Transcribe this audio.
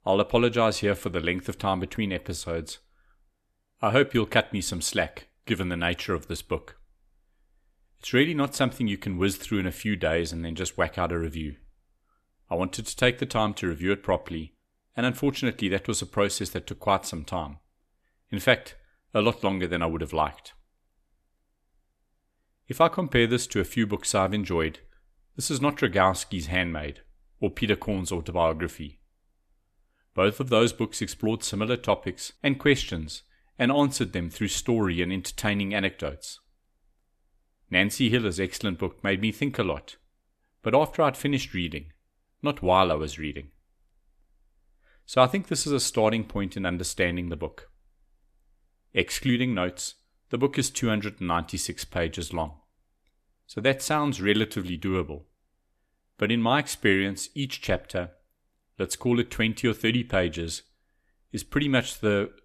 I'll apologize here for the length of time between episodes. I hope you'll cut me some slack, given the nature of this book. It's really not something you can whiz through in a few days and then just whack out a review. I wanted to take the time to review it properly, and unfortunately that was a process that took quite some time. In fact, a lot longer than I would have liked. If I compare this to a few books I've enjoyed, this is not Rogowski's Handmaid or Peter Korn's Autobiography. Both of those books explored similar topics and questions and answered them through story and entertaining anecdotes nancy hiller's excellent book made me think a lot but after i'd finished reading not while i was reading. so i think this is a starting point in understanding the book excluding notes the book is two hundred and ninety six pages long so that sounds relatively doable but in my experience each chapter let's call it twenty or thirty pages is pretty much the,